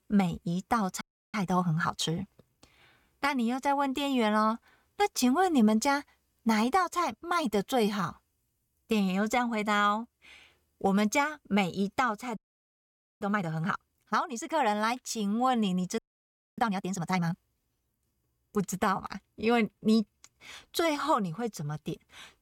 每一道菜都很好吃。”但你又在问店员哦，那请问你们家哪一道菜卖的最好？店员又这样回答哦：“我们家每一道菜都卖得很好。”好，你是客人来请问你，你知道你要点什么菜吗？不知道嘛，因为你。最后你会怎么点